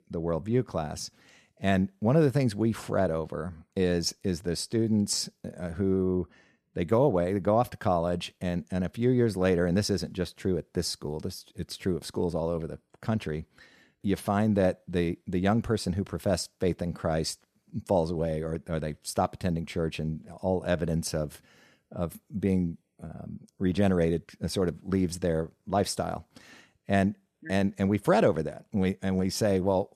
the worldview class. And one of the things we fret over is is the students uh, who, they go away, they go off to college, and, and a few years later, and this isn't just true at this school, this it's true of schools all over the country, you find that the, the young person who professed faith in Christ falls away, or, or they stop attending church, and all evidence of, of being um, regenerated sort of leaves their lifestyle. And and, and we fret over that, and we, and we say, "Well,